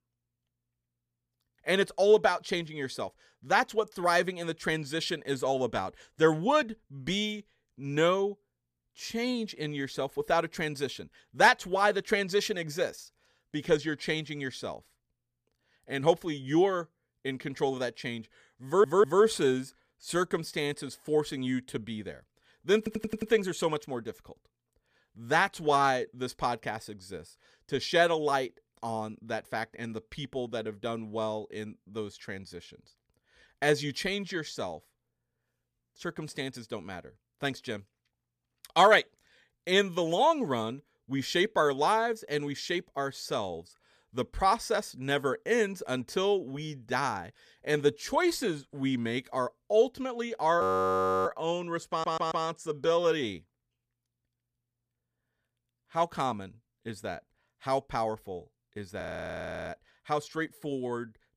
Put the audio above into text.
And it's all about changing yourself. That's what thriving in the transition is all about. There would be no change in yourself without a transition. That's why the transition exists, because you're changing yourself. And hopefully, you're in control of that change versus. Circumstances forcing you to be there, then things are so much more difficult. That's why this podcast exists to shed a light on that fact and the people that have done well in those transitions. As you change yourself, circumstances don't matter. Thanks, Jim. All right. In the long run, we shape our lives and we shape ourselves the process never ends until we die and the choices we make are ultimately our own responsibility. how common is that how powerful is that how straightforward